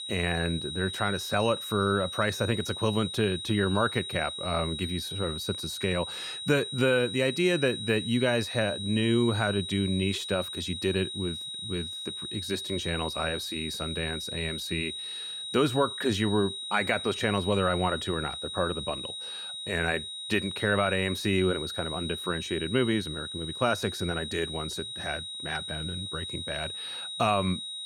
and they're trying to sell it for a price I think it's equivalent to to your market cap. Um, give you sort of a sense of scale. the the The idea that that you guys had knew how to do niche stuff because you did it with with the existing channels IFC, Sundance, AMC. Those worked because you were I got those channels whether I wanted to or not. They're part of the bundle, and I. Didn't care about AMC when it was kind of undifferentiated movies, American Movie Classics, and then I did once it had Mad Men and Breaking Bad. Um,